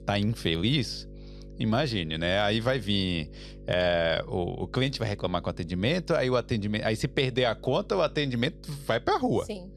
tá infeliz, imagine, né? Aí vai vir... É, o, o cliente vai reclamar com o atendimento, aí o atendimento... Aí se perder a conta, o atendimento vai a rua. Sim.